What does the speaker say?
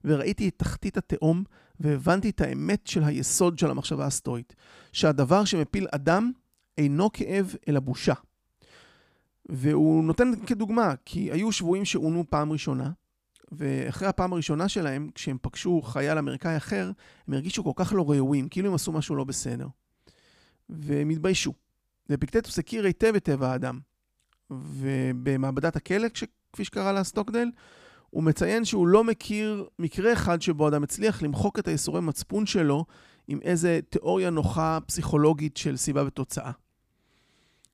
וראיתי את תחתית התהום והבנתי את האמת של היסוד של המחשבה הסטורית שהדבר שמפיל אדם אינו כאב אלא בושה. והוא נותן כדוגמה כי היו שבויים שאונו פעם ראשונה ואחרי הפעם הראשונה שלהם, כשהם פגשו חייל אמריקאי אחר, הם הרגישו כל כך לא ראויים, כאילו הם עשו משהו לא בסדר. והם התביישו. ופיקטטוס הכיר היטב את טבע האדם. ובמעבדת הכלא, כפי שקרא לה סטוקדל, הוא מציין שהוא לא מכיר מקרה אחד שבו אדם הצליח למחוק את היסורי מצפון שלו עם איזה תיאוריה נוחה פסיכולוגית של סיבה ותוצאה.